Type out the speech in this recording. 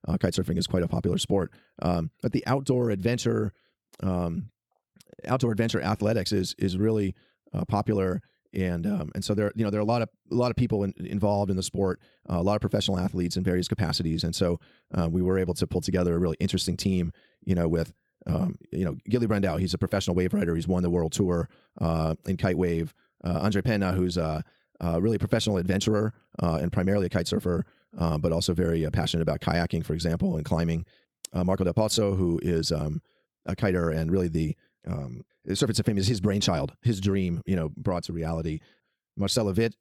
uh kite surfing is quite a popular sport um but the outdoor adventure um, outdoor adventure athletics is is really uh popular and um and so there you know there are a lot of a lot of people in, involved in the sport. Uh, a lot of professional athletes in various capacities. And so uh, we were able to pull together a really interesting team, you know, with, um, you know, Gilly Brandau, he's a professional wave rider. He's won the world tour uh, in Kite Wave. Uh, Andre Pena, who's a, a really a professional adventurer uh, and primarily a kite surfer, uh, but also very uh, passionate about kayaking, for example, and climbing. Uh, Marco Del Pozzo, who is um, a kiter and really the surf, it's a fame, is his brainchild, his dream, you know, brought to reality. Marcella Vitt,